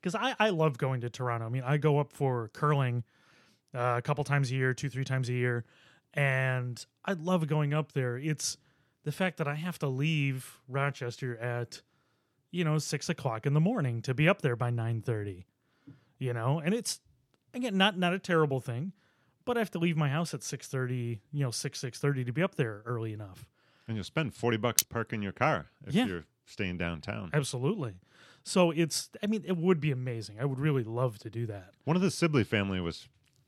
I, I love going to Toronto. I mean, I go up for curling. Uh, a couple times a year, two, three times a year. And I love going up there. It's the fact that I have to leave Rochester at, you know, 6 o'clock in the morning to be up there by 9.30. You know? And it's, again, not, not a terrible thing. But I have to leave my house at 6.30, you know, 6, 6.30 to be up there early enough. And you'll spend 40 bucks parking your car if yeah. you're staying downtown. Absolutely. So it's, I mean, it would be amazing. I would really love to do that. One of the Sibley family was